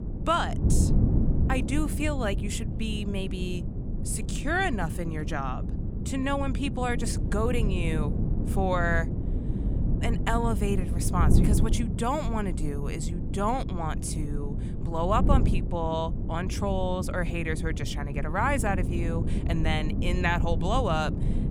But I do feel like you should be maybe secure enough in your job to know when people are just goading you for. An elevated response because what you don't want to do is you don't want to blow up on people, on trolls, or haters who are just trying to get a rise out of you. And then in that whole blow up,